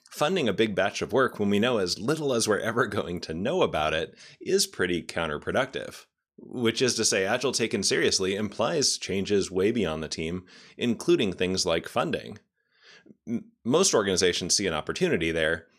funding a big batch of work when we know as little as we're ever going to know about it is pretty counterproductive. Which is to say, Agile taken seriously implies changes way beyond the team, including things like funding. Most organizations see an opportunity there.